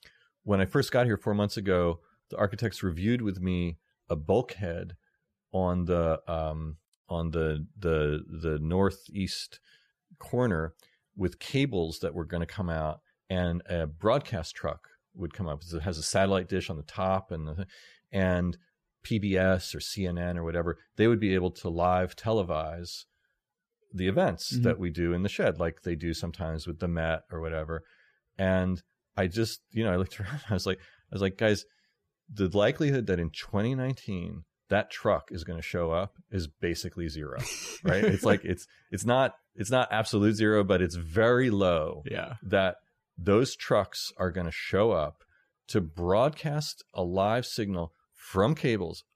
when i first got here 4 months ago the architects reviewed with me a bulkhead on the um, on the the the northeast corner, with cables that were going to come out, and a broadcast truck would come up. because so It has a satellite dish on the top, and the, and PBS or CNN or whatever, they would be able to live televise the events mm-hmm. that we do in the shed, like they do sometimes with the Met or whatever. And I just, you know, I looked around. And I was like, I was like, guys, the likelihood that in twenty nineteen. That truck is going to show up is basically zero, right? it's like it's it's not it's not absolute zero, but it's very low. Yeah, that those trucks are going to show up to broadcast a live signal from cables